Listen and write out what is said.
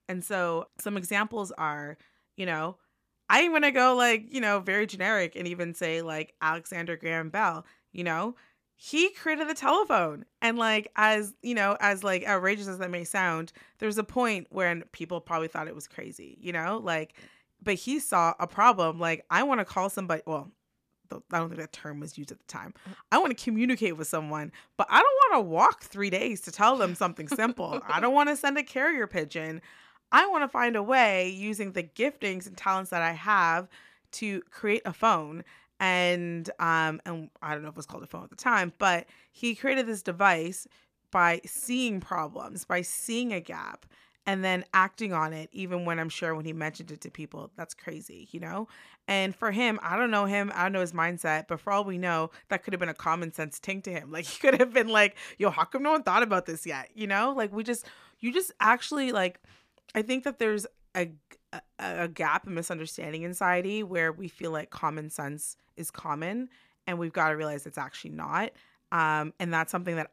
and so some examples are you know, I even want to go like, you know, very generic and even say like Alexander Graham Bell, you know, he created the telephone. And like, as, you know, as like outrageous as that may sound, there's a point when people probably thought it was crazy, you know, like, but he saw a problem. Like, I want to call somebody. Well, I don't think that term was used at the time. I want to communicate with someone, but I don't want to walk three days to tell them something simple. I don't want to send a carrier pigeon. I wanna find a way using the giftings and talents that I have to create a phone and um and I don't know if it was called a phone at the time, but he created this device by seeing problems, by seeing a gap and then acting on it, even when I'm sure when he mentioned it to people, that's crazy, you know? And for him, I don't know him, I don't know his mindset, but for all we know, that could have been a common sense tink to him. Like he could have been like, yo, how come no one thought about this yet? You know? Like we just you just actually like I think that there's a a gap in misunderstanding in society where we feel like common sense is common and we've got to realize it's actually not um, and that's something that